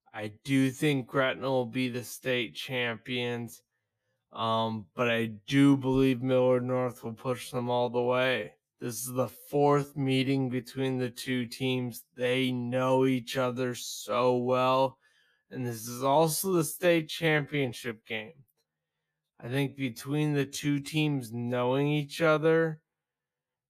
I do think Gretna will be the state champions, um, but I do believe Miller North will push them all the way. This is the fourth meeting between the two teams. They know each other so well, and this is also the state championship game. I think between the two teams knowing each other